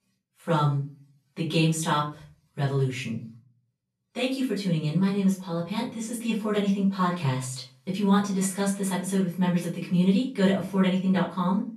from the GameStop revolution. Thank you for tuning in. My name is Paula Pant. This is the Afford Anything podcast. If you want to discuss this episode with members of the community, go to affordanything.com